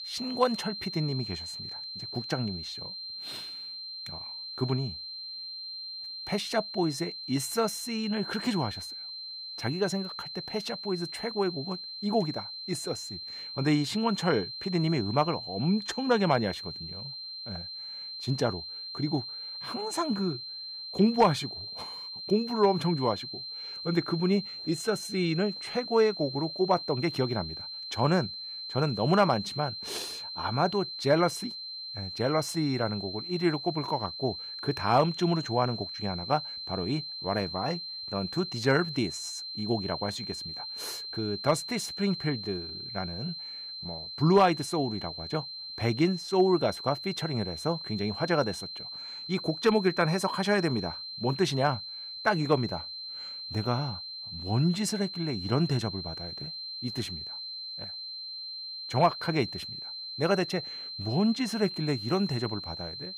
신권철 PD님이 계셨습니다. 이제 국장님이시죠. 어, 그분이 패시 보이즈의 있었 n 인을 그렇게 좋아하셨어요. 자기가 생각할 때패시 보이즈 최고의 곡은 이 곡이다, 있었 쓰인'. 그런데 이 신권철 PD님이 음악을 엄청나게 많이 하시거든요. 예, 네, 진짜로. 그리고 항상 그 공부하시고. 공부를 엄청 좋아하시고. 그런데 그분이 It's a s c n 을 최고의 곡으로 꼽았던 게 기억이 납니다. 저는, 저는 너무나 많지만, 아마도 Jealousy? Jealousy라는 곡을 1위로 꼽을 것 같고, 그 다음 쯤으로 좋아하는 곡 중에 하나가 바로 이 What Have I d o n t Deserve This? 이 곡이라고 할수 있겠습니다. 그 Dusty Springfield라는 뭐 블루아이드 소울이라고 하죠. 백인 소울 가수가 피처링을 해서 굉장히 화제가 됐었죠. 이곡 제목 일단 해석하셔야 됩니다. 뭔 뜻이냐? 딱 이겁니다. 내가 뭔 짓을 했길래 이런 대접을 받아야 돼? 이 뜻입니다. 정확하게 이 뜻입니다. 내가 대체 뭔 짓을 했길래 이런 대접을 받아야 돼?